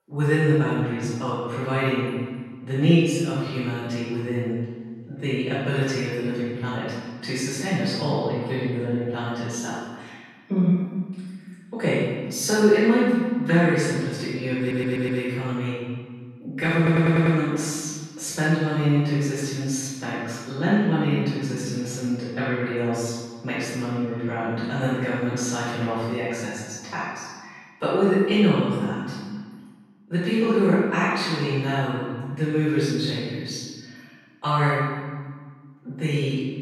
within the boundaries of providing the needs of humanity within the ability of the living planet to sustain us all, including the living planet itself. Mm. Okay, so in my very simplistic view of the economy, governments spend money into existence, banks lend money into existence, and everybody else makes the money move around, and then the government siphon off the excess as tax. But within all of that, the people who are actually now the movers and shakers are the